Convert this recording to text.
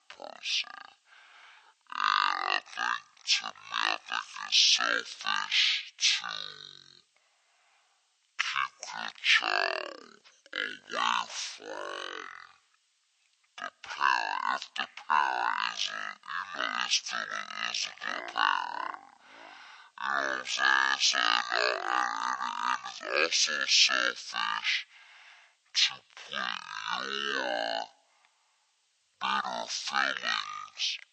person. And I think to me I think it's selfish to keep your child away from the parent if the parent is a you know it's still is a good right, parent. Right, right. You know what I'm saying? So and, and, and it's also selfish to put your bitter feelings